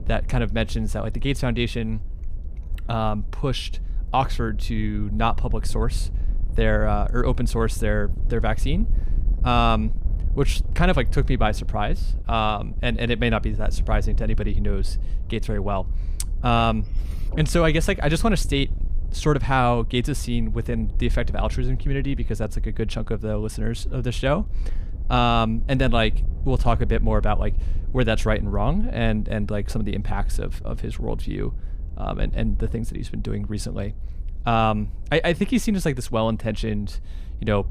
That kind of mentions that like the Gates Foundation um, pushed Oxford to not public source their uh, or open source their their vaccine, um, which kind of like took me by surprise. Um, and and it may not be that surprising to anybody who knows Gates very well. Um, and so, I guess, like, I just want to state sort of how Gates is seen within the effective altruism community, because that's like a good chunk of the listeners of the show. Um, and then, like, we'll talk a bit more about like where that's right and wrong, and and like some of the impacts of, of his worldview, um, and, and the things that he's been doing recently. Um, I, I think he's seen as like this well-intentioned, you know,